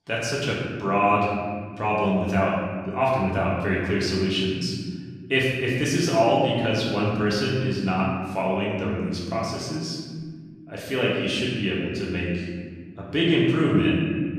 that's such a broad problem without often without very clear solutions. If if this is all because one person is not following the release processes, I feel like you should be able to make a big improvement.